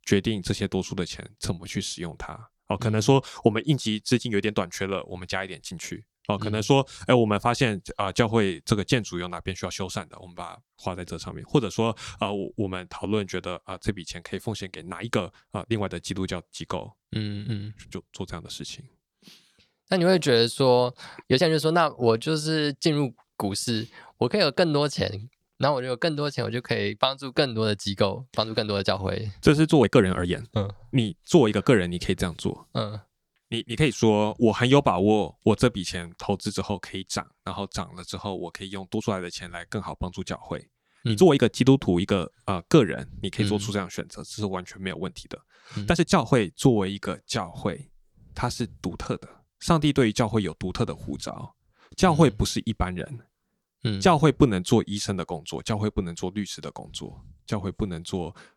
决定这些多出的钱怎么去使用它。哦、呃，可能说我们应急资金有点短缺了，我们加一点进去。哦、呃，可能说，哎，我们发现啊、呃，教会这个建筑有哪边需要修缮的，我们把它花在这上面。或者说，啊、呃、我我们讨论觉得啊、呃，这笔钱可以奉献给哪一个啊、呃，另外的基督教机构。嗯嗯就，就做这样的事情。那你会觉得说，有些人就说，那我就是进入股市，我可以有更多钱，那我就有更多钱，我就可以帮助更多的机构，帮助更多的教会。这是作为个人而言，嗯，你作为一个个人，你可以这样做，嗯，你你可以说，我很有把握，我这笔钱投资之后可以涨，然后涨了之后，我可以用多出来的钱来更好帮助教会。嗯、你作为一个基督徒，一个呃个人，你可以做出这样选择、嗯，这是完全没有问题的。但是教会作为一个教会，它是独特的。上帝对于教会有独特的护照。教会不是一般人，嗯，教会不能做医生的工作，教会不能做律师的工作，教会不能做